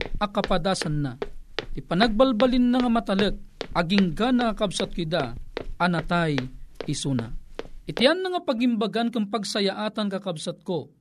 akapadasan na. Di e panagbalbalin na nga matalik, aging gana kabsa't kida, anatay isuna. Iti na nga pagimbagan ken pagsayaatan kakabsat ko